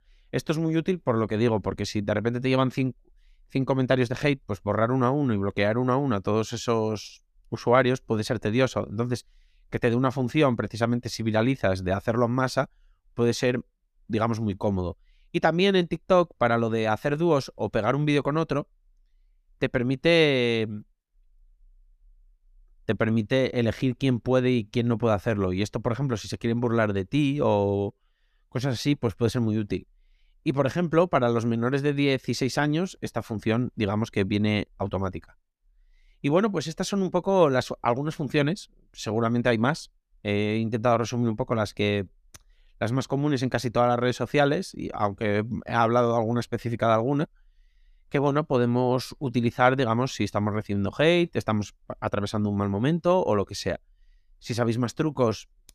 Esto es muy útil por lo que digo, porque si de repente te llevan 5 comentarios de hate, pues borrar uno a uno y bloquear uno a uno a todos esos usuarios puede ser tedioso. Entonces, que te dé una función precisamente si viralizas de hacerlo en masa, puede ser, digamos, muy cómodo. Y también en TikTok, para lo de hacer dúos o pegar un vídeo con otro, te permite, te permite elegir quién puede y quién no puede hacerlo. Y esto, por ejemplo, si se quieren burlar de ti o cosas así, pues puede ser muy útil. Y por ejemplo, para los menores de 16 años esta función, digamos que viene automática. Y bueno, pues estas son un poco las algunas funciones, seguramente hay más, he intentado resumir un poco las que las más comunes en casi todas las redes sociales y aunque he hablado de alguna específica de alguna, que bueno, podemos utilizar, digamos, si estamos recibiendo hate, estamos atravesando un mal momento o lo que sea. Si sabéis más trucos